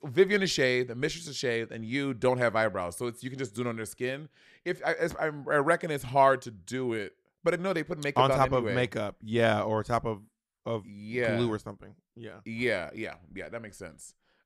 vivian the shade the mistress is shade and you don't have eyebrows so it's you can just do it on their skin if i I'm, i reckon it's hard to do it but no, they put makeup on top on of anyway. makeup yeah or top of of yeah. glue or something yeah yeah yeah yeah that makes sense